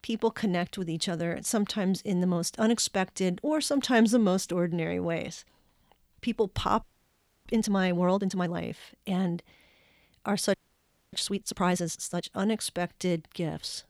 people connect with each other, sometimes in the most unexpected or sometimes the most ordinary ways. People pop into my world, into my life, and are such sweet surprises, such unexpected gifts.